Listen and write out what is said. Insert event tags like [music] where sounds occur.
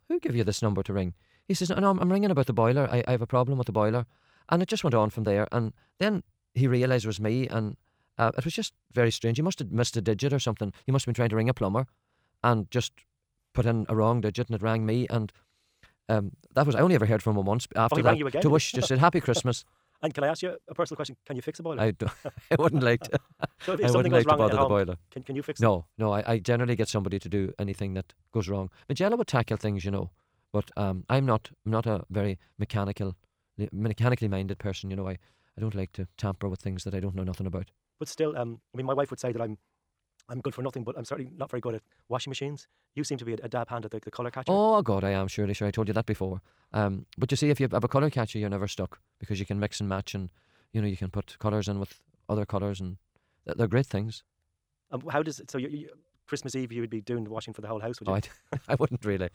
"Who give you this number to ring?" He says, "No, no I'm, I'm ringing about the boiler. I, I have a problem with the boiler." And it just went on from there and then he realised it was me and uh, it was just very strange. He must have missed a digit or something. He must have been trying to ring a plumber and just put in a wrong digit and it rang me and um, that was, I only ever heard from him once after oh, he that rang you again? To wish, he? just said, [laughs] happy Christmas. And can I ask you a personal question? Can you fix a boiler? I, don't, [laughs] I wouldn't [laughs] like <to. laughs> so if, if something I wouldn't goes like wrong, to bother at home, the boiler. Can, can you fix it? no. no, I, I generally get somebody to do anything that goes wrong. magella would tackle things, you know. but um, i'm not I'm not a very mechanical, mechanically minded person. you know, i I don't like to tamper with things that i don't know nothing about. but still, um, i mean, my wife would say that I'm, i'm good for nothing, but i'm certainly not very good at washing machines. You seem to be a, a dab hand at the, the colour catcher. Oh God, I am surely sure I told you that before, um, but you see, if you have a colour catcher, you're never stuck because you can mix and match, and you know you can put colours in with other colours, and they're, they're great things. Um, how does so? You, you, you, Christmas Eve, you would be doing the washing for the whole house, would you? Oh, I d- [laughs] i wouldn't really